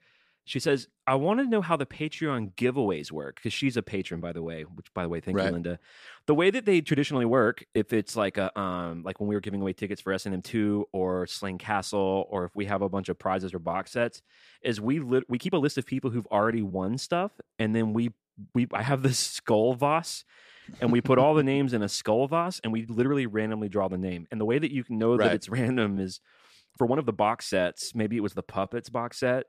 She says, "I want to know how the Patreon giveaways work, because she's a patron, by the way. Which, by the way, thank right. you, Linda. The way that they traditionally work, if it's like, a, um, like when we were giving away tickets for SNM Two or Sling Castle, or if we have a bunch of prizes or box sets, is we li- we keep a list of people who've already won stuff, and then we we I have this skull Voss. and we put all the names in a skull Voss. and we literally randomly draw the name. And the way that you can know right. that it's random is." For one of the box sets, maybe it was the puppets box set.